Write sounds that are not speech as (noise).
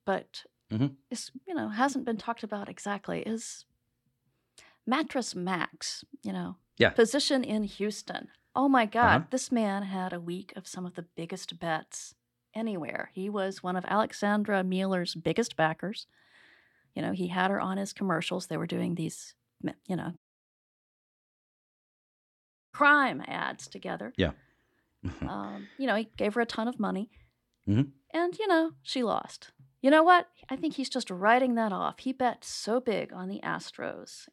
but mm-hmm. is you know hasn't been talked about exactly is mattress max you know yeah. position in houston oh my god, uh-huh. this man had a week of some of the biggest bets anywhere. he was one of alexandra mueller's biggest backers. you know, he had her on his commercials. they were doing these, you know, gallery crime ads together. yeah. (laughs) um, you know, he gave her a ton of money. Mm-hmm. and, you know, she lost. you know what? i think he's just writing that off. he bet so big on the astros.